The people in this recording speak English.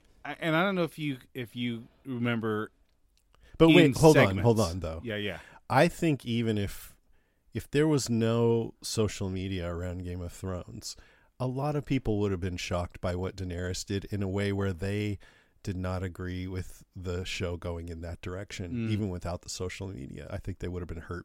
and i don't know if you if you remember but wait hold segments. on hold on though yeah yeah i think even if if there was no social media around game of thrones a lot of people would have been shocked by what daenerys did in a way where they did not agree with the show going in that direction mm. even without the social media i think they would have been